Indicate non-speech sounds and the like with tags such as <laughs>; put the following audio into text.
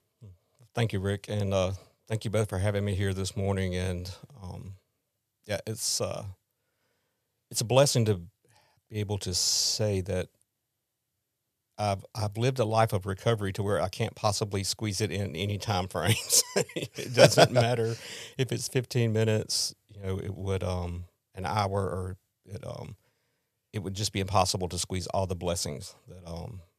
Thank you, Rick, and uh, thank you both for having me here this morning. And um, yeah, it's. Uh it's a blessing to be able to say that I've I've lived a life of recovery to where I can't possibly squeeze it in any time frames. <laughs> it doesn't <laughs> matter if it's fifteen minutes, you know, it would um an hour or it um it would just be impossible to squeeze all the blessings that um